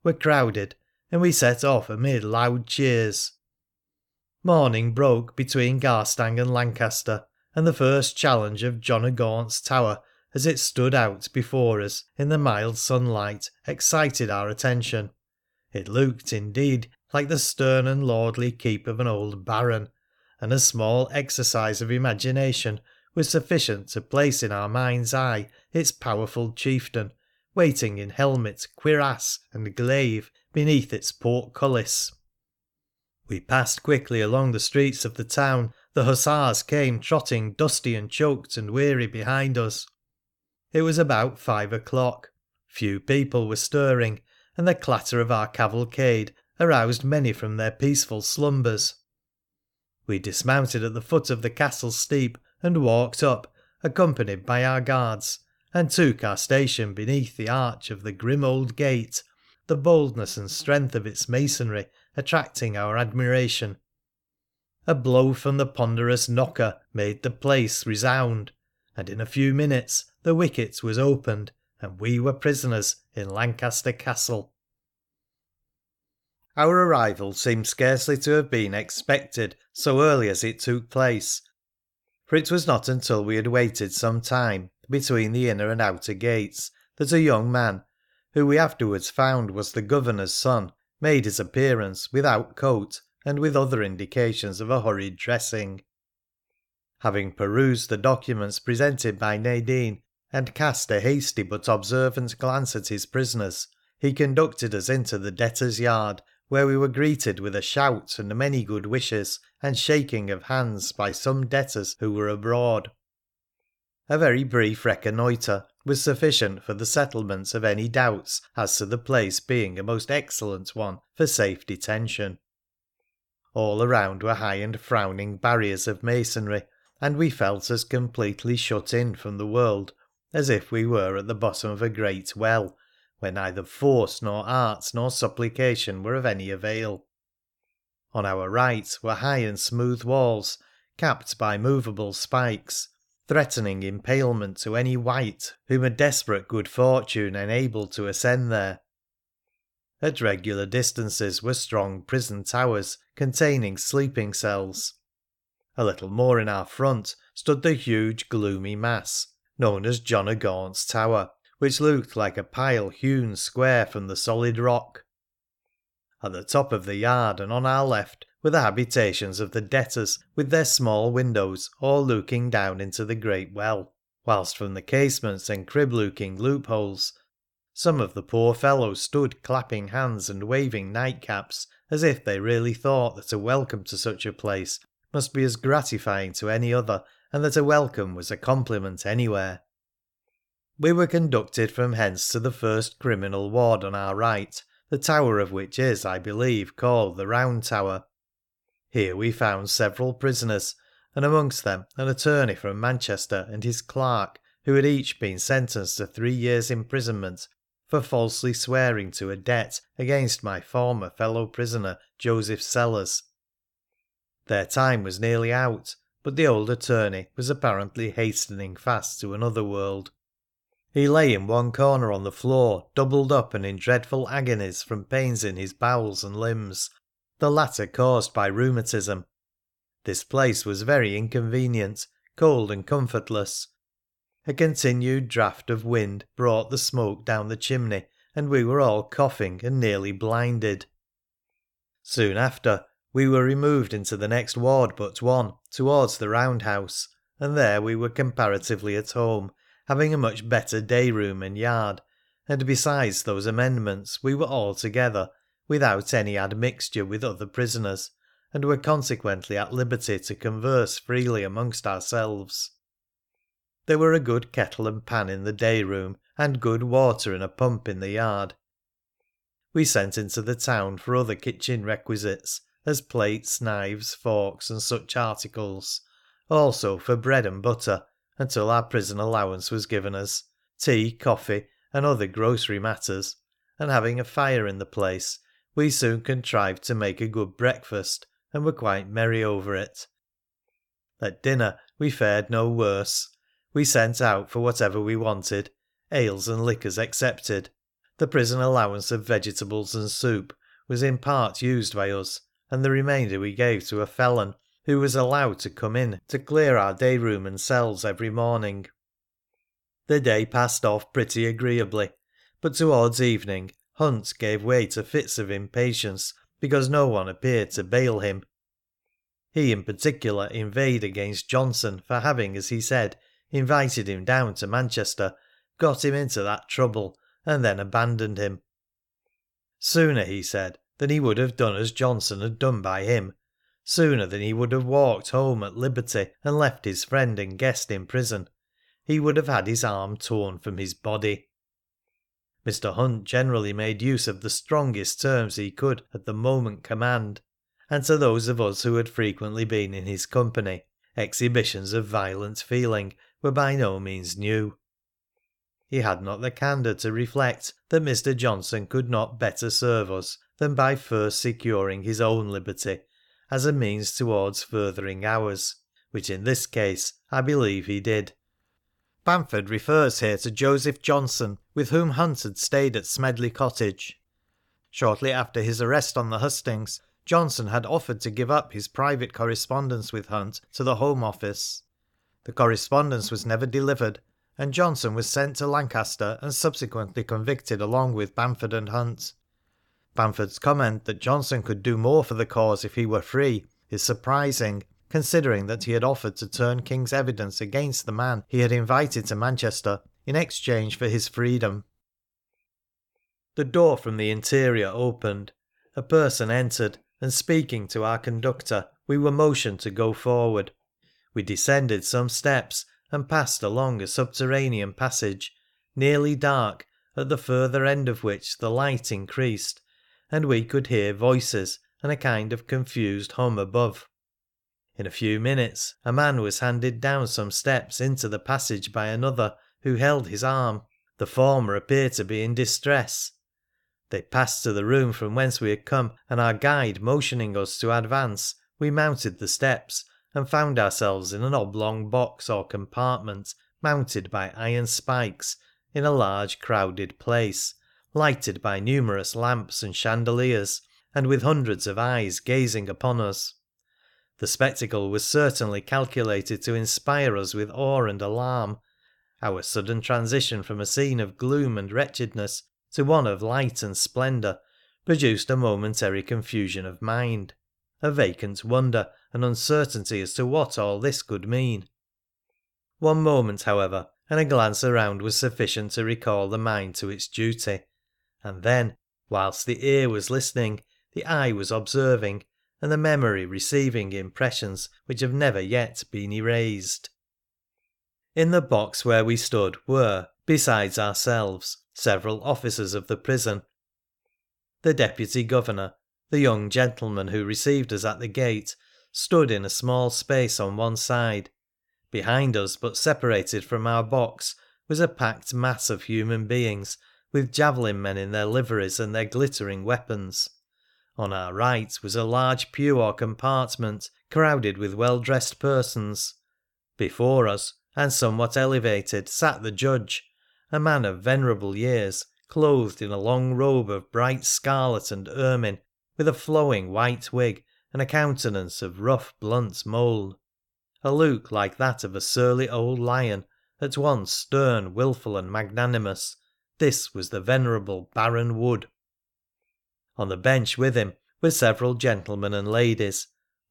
were crowded and we set off amid loud cheers morning broke between garstang and lancaster and the first challenge of john o' tower as it stood out before us in the mild sunlight excited our attention it looked indeed like the stern and lordly keep of an old baron and a small exercise of imagination was sufficient to place in our mind's eye its powerful chieftain waiting in helmet, cuirass and glaive beneath its portcullis We passed quickly along the streets of the town the hussars came trotting dusty and choked and weary behind us. It was about five o'clock-few people were stirring and the clatter of our cavalcade aroused many from their peaceful slumbers. We dismounted at the foot of the castle steep and walked up, accompanied by our guards, and took our station beneath the arch of the grim old gate-the boldness and strength of its masonry attracting our admiration-a blow from the ponderous knocker made the place resound-and in a few minutes the wicket was opened and we were prisoners in Lancaster Castle. Our arrival seemed scarcely to have been expected so early as it took place for it was not until we had waited some time between the inner and outer gates that a young man who we afterwards found was the Governor's son made his appearance without coat and with other indications of a hurried dressing. Having perused the documents presented by Nadine and cast a hasty but observant glance at his prisoners he conducted us into the debtors' yard, where we were greeted with a shout and many good wishes and shaking of hands by some debtors who were abroad. A very brief reconnoitre was sufficient for the settlement of any doubts as to the place being a most excellent one for safe detention. All around were high and frowning barriers of masonry and we felt as completely shut in from the world as if we were at the bottom of a great well, where neither force nor art nor supplication were of any avail, on our right were high and smooth walls capped by movable spikes, threatening impalement to any wight whom a desperate good fortune enabled to ascend there at regular distances were strong prison towers containing sleeping cells, a little more in our front stood the huge, gloomy mass known as John Ogaunt's tower which looked like a pile hewn square from the solid rock at the top of the yard and on our left were the habitations of the debtors with their small windows all looking down into the great well whilst from the casements and crib looking loopholes some of the poor fellows stood clapping hands and waving nightcaps as if they really thought that a welcome to such a place must be as gratifying to any other and that a welcome was a compliment anywhere we were conducted from hence to the first criminal ward on our right-the tower of which is I believe called the Round Tower-here we found several prisoners and amongst them an attorney from Manchester and his clerk who had each been sentenced to three years imprisonment for falsely swearing to a debt against my former fellow-prisoner Joseph Sellers-their time was nearly out but the old attorney was apparently hastening fast to another world. He lay in one corner on the floor, doubled up and in dreadful agonies from pains in his bowels and limbs. the latter caused by rheumatism. This place was very inconvenient, cold, and comfortless. A continued draught of wind brought the smoke down the chimney, and we were all coughing and nearly blinded. soon after we were removed into the next ward, but one towards the roundhouse, and there we were comparatively at home having a much better day-room and yard, and besides those amendments, we were all together without any admixture with other prisoners, and were consequently at liberty to converse freely amongst ourselves. There were a good kettle and pan in the day-room, and good water in a pump in the yard. We sent into the town for other kitchen requisites, as plates, knives, forks, and such articles, also for bread and butter. Until our prison allowance was given us-tea, coffee, and other grocery matters-and having a fire in the place we soon contrived to make a good breakfast and were quite merry over it. At dinner we fared no worse-we sent out for whatever we wanted, ales and liquors excepted-the prison allowance of vegetables and soup was in part used by us and the remainder we gave to a felon, who was allowed to come in to clear our day-room and cells every morning. The day passed off pretty agreeably, but towards evening Hunt gave way to fits of impatience because no one appeared to bail him. He in particular inveighed against Johnson for having, as he said, invited him down to Manchester, got him into that trouble, and then abandoned him. Sooner, he said, than he would have done as Johnson had done by him. Sooner than he would have walked home at liberty and left his friend and guest in prison, he would have had his arm torn from his body. Mr. Hunt generally made use of the strongest terms he could at the moment command, and to those of us who had frequently been in his company, exhibitions of violent feeling were by no means new. He had not the candour to reflect that Mr. Johnson could not better serve us than by first securing his own liberty as a means towards furthering ours which in this case I believe he did. Bamford refers here to Joseph Johnson with whom Hunt had stayed at Smedley Cottage shortly after his arrest on the hustings Johnson had offered to give up his private correspondence with Hunt to the Home Office the correspondence was never delivered and Johnson was sent to Lancaster and subsequently convicted along with Bamford and Hunt. Bamford's comment that Johnson could do more for the cause if he were free is surprising considering that he had offered to turn king's evidence against the man he had invited to Manchester in exchange for his freedom The door from the interior opened a person entered and speaking to our conductor we were motioned to go forward we descended some steps and passed along a subterranean passage nearly dark at the further end of which the light increased, and we could hear voices and a kind of confused hum above-in a few minutes a man was handed down some steps into the passage by another who held his arm-the former appeared to be in distress-they passed to the room from whence we had come and our guide motioning us to advance we mounted the steps and found ourselves in an oblong box or compartment mounted by iron spikes in a large crowded place, lighted by numerous lamps and chandeliers and with hundreds of eyes gazing upon us-the spectacle was certainly calculated to inspire us with awe and alarm-our sudden transition from a scene of gloom and wretchedness to one of light and splendour produced a momentary confusion of mind-a vacant wonder and uncertainty as to what all this could mean One moment however and a glance around was sufficient to recall the mind to its duty, and then whilst the ear was listening the eye was observing and the memory receiving impressions which have never yet been erased In the box where we stood were besides ourselves several officers of the prison-the Deputy Governor-the young gentleman who received us at the gate-stood in a small space on one side-behind us but separated from our box was a packed mass of human beings, with javelin-men in their liveries and their glittering weapons-on our right was a large pew or compartment crowded with well-dressed persons-before us and somewhat elevated sat the judge-a man of venerable years clothed in a long robe of bright scarlet and ermine with a flowing white wig and a countenance of rough blunt mould-a look like that of a surly old lion at once stern wilful and magnanimous, this was the venerable baron wood on the bench with him were several gentlemen and ladies